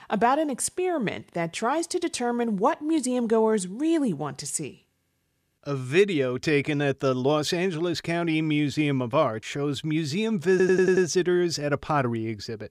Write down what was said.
about an experiment that tries to determine what museum goers really want to see. A video taken at the Los Angeles County Museum of Art shows museum visitors at a pottery